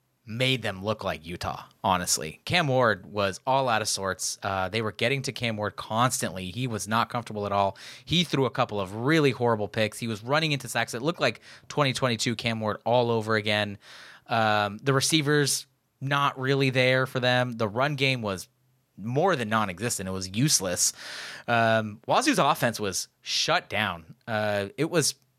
made them look like utah honestly cam ward was all out of sorts uh, they were getting to cam ward constantly he was not comfortable at all he threw a couple of really horrible picks he was running into sacks it looked like 2022 cam ward all over again um, the receiver's not really there for them the run game was more than non-existent it was useless um, wazoo's offense was shut down uh, it was